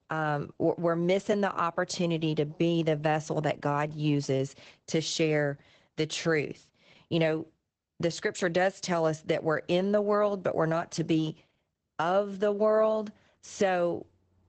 Um, we're missing the opportunity to be the vessel that God uses to share the truth. You know, the scripture does tell us that we're in the world, but we're not to be of the world. So,